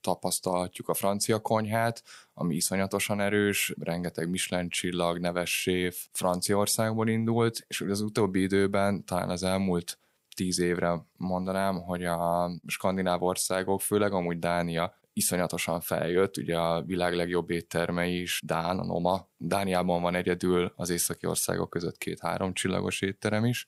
tapasztalhatjuk a francia konyhát, ami iszonyatosan erős, rengeteg Michelin csillag, Franciaországból indult, és az utóbbi időben, talán az elmúlt tíz évre mondanám, hogy a skandináv országok, főleg amúgy Dánia, iszonyatosan feljött, ugye a világ legjobb étterme is, Dán, a Noma. Dániában van egyedül az északi országok között két-három csillagos étterem is,